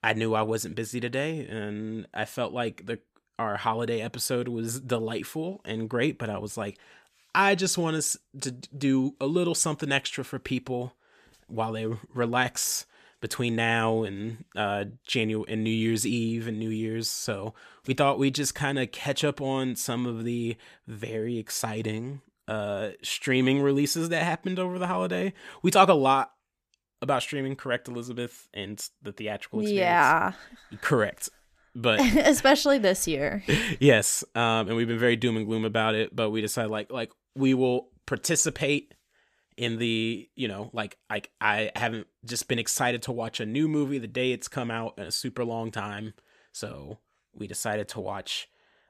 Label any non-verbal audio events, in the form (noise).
i knew i wasn't busy today and i felt like the our holiday episode was delightful and great but i was like i just want us to do a little something extra for people while they relax between now and uh, january and new year's eve and new year's so we thought we'd just kind of catch up on some of the very exciting uh, streaming releases that happened over the holiday we talk a lot about streaming correct elizabeth and the theatrical experience. Yeah. Correct. But (laughs) especially this year. Yes. Um and we've been very doom and gloom about it, but we decided like like we will participate in the, you know, like I I haven't just been excited to watch a new movie the day it's come out in a super long time. So, we decided to watch uh